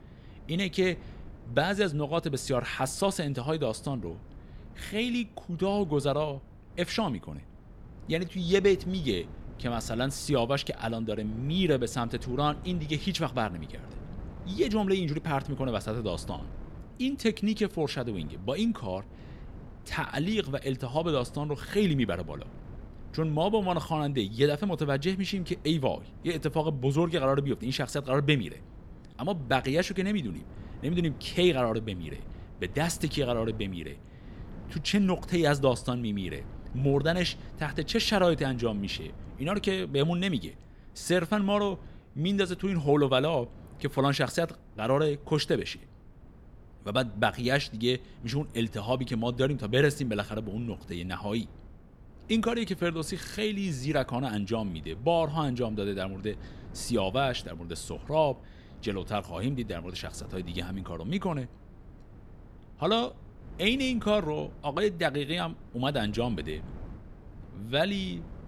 اینه که بعضی از نقاط بسیار حساس انتهای داستان رو خیلی کوتاه و گذرا افشا میکنه یعنی تو یه بیت میگه که مثلا سیاوش که الان داره میره به سمت توران این دیگه هیچ وقت بر نمیگرده یه جمله اینجوری پرت میکنه وسط داستان این تکنیک فورشادوینگ با این کار تعلیق و التهاب داستان رو خیلی میبره بالا چون ما به عنوان خواننده یه دفعه متوجه میشیم که ای وای یه اتفاق بزرگی قرار بیفته این شخصیت قرار بمیره اما بقیه رو که نمیدونیم نمیدونیم کی قرار بمیره به دست کی قرار بمیره تو چه نقطه از داستان میمیره مردنش تحت چه شرایطی انجام میشه اینا رو که بهمون نمیگه صرفا ما رو میندازه تو این هول و ولا که فلان شخصیت قرار کشته بشه و بعد بقیهش دیگه میشه اون التهابی که ما داریم تا برسیم بالاخره به اون نقطه نهایی این کاریه که فردوسی خیلی زیرکانه انجام میده بارها انجام داده در مورد سیاوش در مورد سهراب جلوتر خواهیم دید در مورد شخصیت‌های دیگه همین کار رو میکنه حالا عین این کار رو آقای دقیقی هم اومد انجام بده ولی